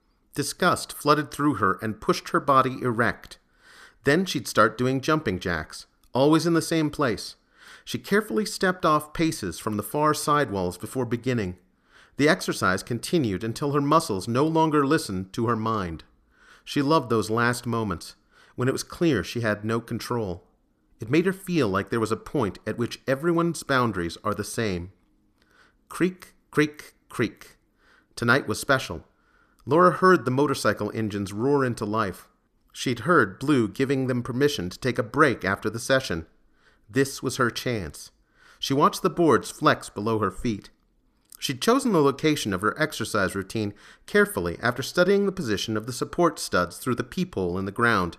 Disgust flooded through her and pushed her body erect. Then she'd start doing jumping jacks, always in the same place. She carefully stepped off paces from the far sidewalls before beginning. The exercise continued until her muscles no longer listened to her mind. She loved those last moments when it was clear she had no control. It made her feel like there was a point at which everyone's boundaries are the same. Creek, creak, creak. Tonight was special. Laura heard the motorcycle engines roar into life. She'd heard Blue giving them permission to take a break after the session. This was her chance. She watched the boards flex below her feet. She'd chosen the location of her exercise routine carefully after studying the position of the support studs through the peephole in the ground.